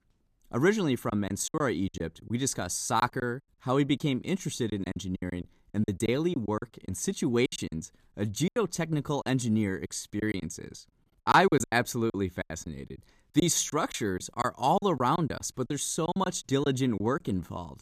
Originally from Mansoura, Egypt, we discussed soccer, how he became interested in engineering, and the daily work and situations a geotechnical engineer experiences. I was absolutely fascinated. These structures are all around us, but there's so much diligent work